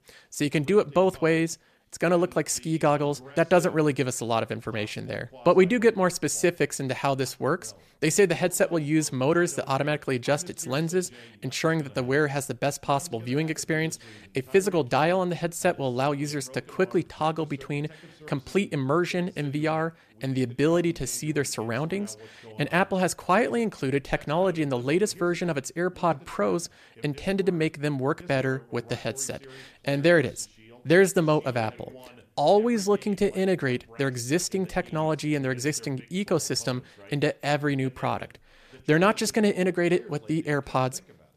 So you can do it both ways. It's gonna look like ski goggles. That doesn't really give us a lot of information there. But we do get more specifics into how this works. They say the headset will use motors that automatically adjust its lenses, ensuring that the wearer has the best possible viewing experience. A physical dial on the headset will allow users to quickly toggle between complete immersion in VR and the ability to see their surroundings. And Apple has quietly included technology in the latest version of its AirPod Pros intended to make them work better with the headset. And there it is. There's the moat of Apple, always looking to integrate their existing technology and their existing ecosystem into every new product. They're not just going to integrate it with the AirPods,